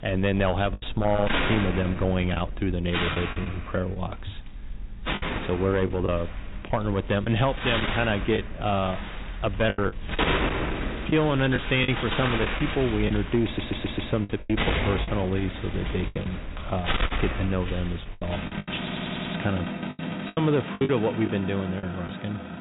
and then they'll have a small team of them going out through the neighborhood doing prayer walks, and so we're able to partner with them and help them kind of get uh, a better feel an understanding for some of the people we introduce some to people personally so that they can uh, get to know them as well it's just kind of some of the fruit of what we've been doing there in ruskin